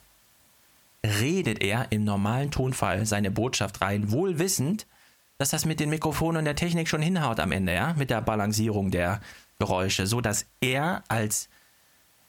redet er im normalen Tonfall seine Botschaft rein, wohl wissend, dass das mit den Mikrofonen und der Technik schon hinhaut am Ende, ja, mit der Balancierung der Geräusche, sodass er als